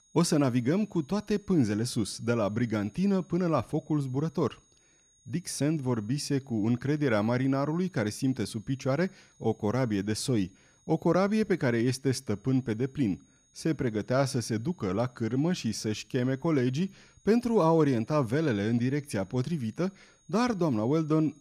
o să navigăm cu toate pânzele sus, de la brigantină până la focul zburător. Dick Sand vorbise cu încrederea marinarului care simte sub picioare o corabie de soi, o corabie pe care este stăpân pe deplin. Se pregătea să se ducă la cârmă și să-și cheme colegii pentru a orienta velele în direcția potrivită, dar doamna Weldon